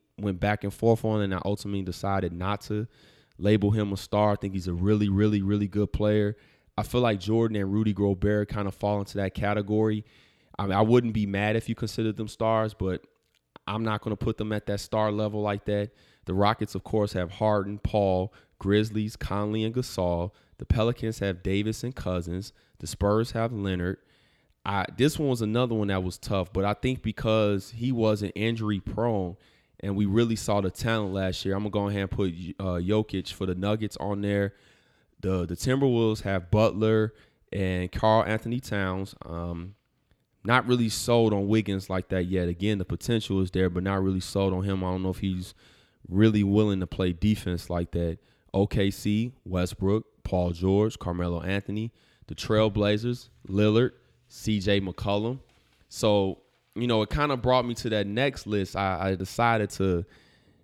Went back and forth on, it, and I ultimately decided not to label him a star. I think he's a really, really, really good player. I feel like Jordan and Rudy Gobert kind of fall into that category. I, mean, I wouldn't be mad if you considered them stars, but I'm not going to put them at that star level like that. The Rockets, of course, have Harden, Paul, Grizzlies, Conley, and Gasol. The Pelicans have Davis and Cousins. The Spurs have Leonard. I this one was another one that was tough, but I think because he was an injury prone. And we really saw the talent last year. I'm gonna go ahead and put uh Jokic for the Nuggets on there. The the Timberwolves have Butler and Carl Anthony Towns. Um, not really sold on Wiggins like that yet. Again, the potential is there, but not really sold on him. I don't know if he's really willing to play defense like that. OKC, Westbrook, Paul George, Carmelo Anthony, the Trailblazers, Lillard, CJ McCollum. So you know, it kinda brought me to that next list. I, I decided to,